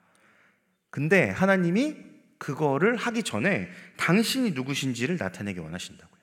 근데 하나님이 그거를 하기 전에 당신이 누구신지를 나타내기 원하신다.